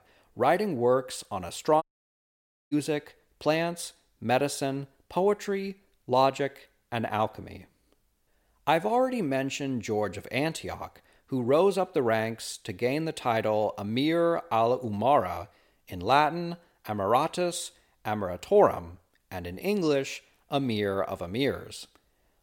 writing works on astronomy, music, plants, medicine, poetry, logic, and alchemy. I've already mentioned George of Antioch, who rose up the ranks to gain the title Amir al Umara, in Latin, Amiratus Amiratorum, and in English, Amir of Amirs.